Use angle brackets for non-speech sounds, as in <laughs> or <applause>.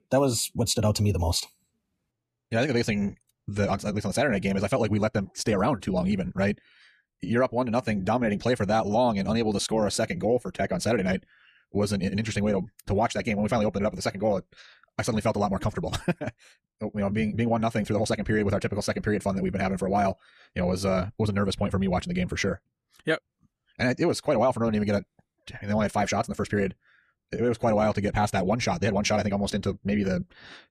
that was what stood out to me the most. Yeah, I think the biggest thing that on at least on the Saturday night game is I felt like we let them stay around too long, even right. You're up one to nothing, dominating play for that long, and unable to score a second goal for Tech on Saturday night was an, an interesting way to to watch that game. When we finally opened it up with the second goal, it, I suddenly felt a lot more comfortable. <laughs> you know, being being one nothing through the whole second period with our typical second period fun that we've been having for a while, you know, was uh was a nervous point for me watching the game for sure. Yeah, and it, it was quite a while for Northern to even get a, and they only had five shots in the first period it was quite a while to get past that one shot they had one shot i think almost into maybe